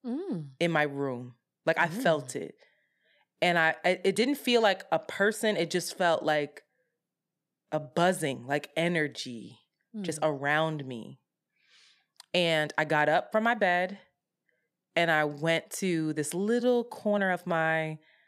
mm. in my room like i mm. felt it and I, I it didn't feel like a person it just felt like a buzzing, like energy, mm. just around me. And I got up from my bed, and I went to this little corner of my,